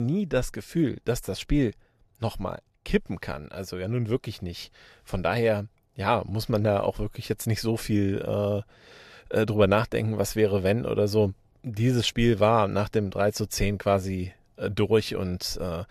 nie das Gefühl, dass das Spiel nochmal kippen kann. Also ja, nun wirklich nicht. Von daher, ja, muss man da auch wirklich jetzt nicht so viel äh, drüber nachdenken, was wäre, wenn oder so dieses Spiel war nach dem drei zu zehn quasi. Durch und